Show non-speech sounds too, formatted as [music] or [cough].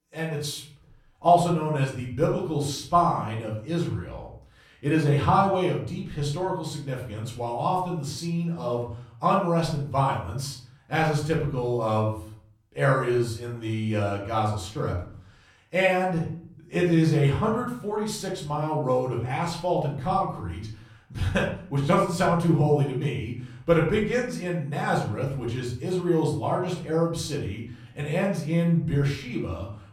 and it's. Also known as the Biblical Spine of Israel. It is a highway of deep historical significance while often the scene of unrest and violence, as is typical of areas in the uh, Gaza Strip. And it is a 146 mile road of asphalt and concrete. [laughs] which doesn't sound too holy to me, but it begins in Nazareth, which is Israel's largest Arab city, and ends in Beersheba,